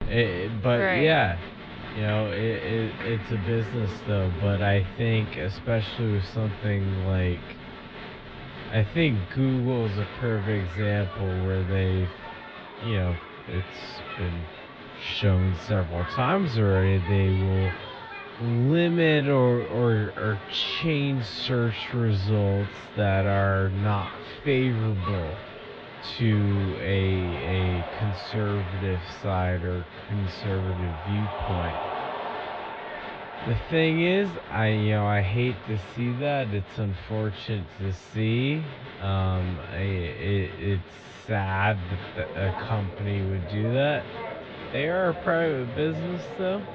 But yeah, you know, it's a business though. But I think especially with something like I think Google is a perfect example where they've, you know, it's been shown several times already, they will limit or, or, or change search results that are not favorable to a, a conservative side or conservative viewpoint. The thing is, I, you know, I hate to see that. It's unfortunate to see. Um, I, it, it's sad that a company would do that. They are a private business, though.